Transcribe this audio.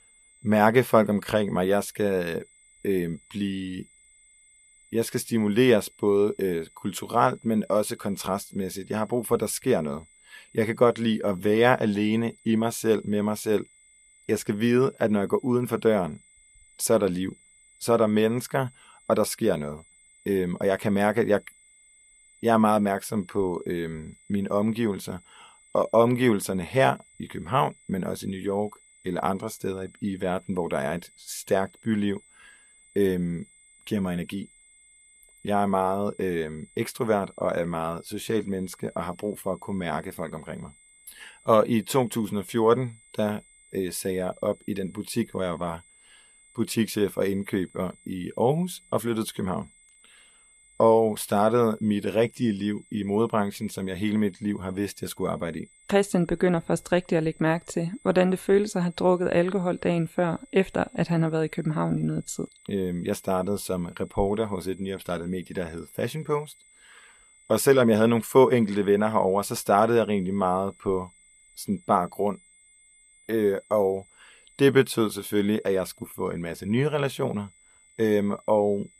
mærke folk omkring mig. Jeg skal øh, blive... Jeg skal stimuleres både øh, kulturelt, men også kontrastmæssigt. Jeg har brug for, at der sker noget. Jeg kan godt lide at være alene i mig selv med mig selv. Jeg skal vide, at når jeg går uden for døren, så er der liv, så er der mennesker, og der sker noget. Øhm, og jeg kan mærke, at jeg, jeg er meget opmærksom på øhm, mine omgivelser. Og omgivelserne her i København, men også i New York eller andre steder i, i verden, hvor der er et stærkt byliv, øhm, giver mig energi. Jeg er meget øh, ekstrovert og er meget socialt menneske og har brug for at kunne mærke folk omkring mig. Og i 2014, der øh, sagde jeg op i den butik, hvor jeg var butikschef og indkøber i Aarhus og flyttede til København og startede mit rigtige liv i modebranchen, som jeg hele mit liv har vidst, jeg skulle arbejde i. Christian begynder først rigtigt at lægge mærke til, hvordan det føles at have drukket alkohol dagen før, efter at han har været i København i noget tid. Jeg startede som reporter hos et nyopstartet medie, der hed Fashion Post. Og selvom jeg havde nogle få enkelte venner herover, så startede jeg rigtig meget på sådan bare grund. Og det betød selvfølgelig, at jeg skulle få en masse nye relationer. Øhm, og